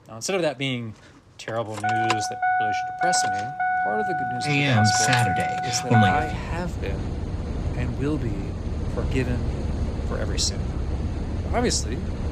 Now, instead of that being Terrible news that really should depress me. Part of the good news of the gospel is that I have been and will be forgiven for every sin. But obviously,